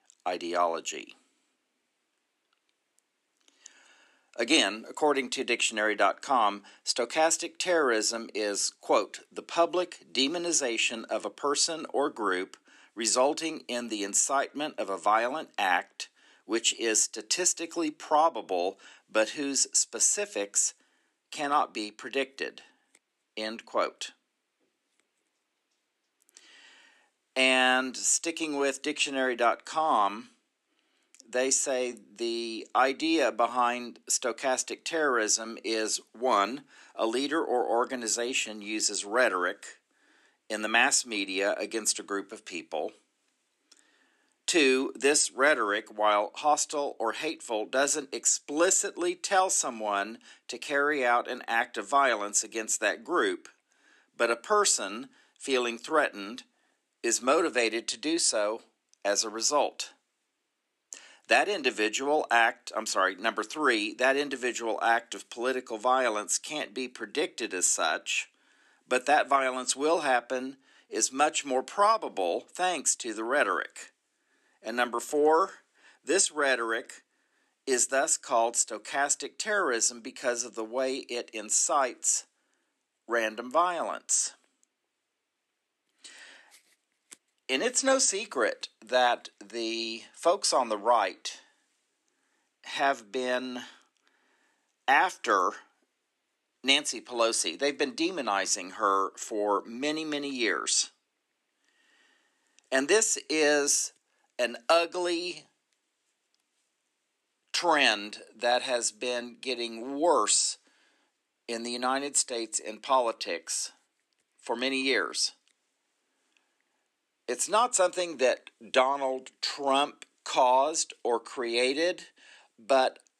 ideology. Again, according to dictionary.com, stochastic terrorism is, quote, the public demonization of a person or group resulting in the incitement of a violent act which is statistically probable but whose specifics cannot be predicted, end quote. And sticking with dictionary.com, they say the idea behind stochastic terrorism is one, a leader or organization uses rhetoric in the mass media against a group of people. Two, this rhetoric, while hostile or hateful, doesn't explicitly tell someone to carry out an act of violence against that group, but a person feeling threatened is motivated to do so as a result. That individual act, I'm sorry, number three, that individual act of political violence can't be predicted as such, but that violence will happen is much more probable thanks to the rhetoric. And number four, this rhetoric is thus called stochastic terrorism because of the way it incites random violence. And it's no secret that the folks on the right have been after Nancy Pelosi. They've been demonizing her for many, many years. And this is an ugly trend that has been getting worse in the United States in politics for many years. It's not something that Donald Trump caused or created, but